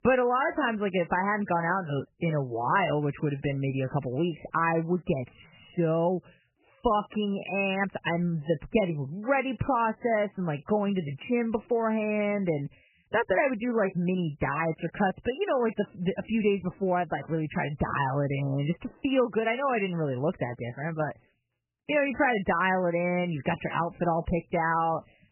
but a lot of times. Like if I hadn't gone out in a, in a while, which would have been maybe a couple of weeks, I would get so fucking amped, and the getting ready process, and like going to the gym beforehand, and. Not that I would do like mini diets or cuts, but you know like the, the, a few days before I'd like really try to dial it in just to feel good. I know I didn't really look that different, but you know, you try to dial it in, you've got your outfit all picked out.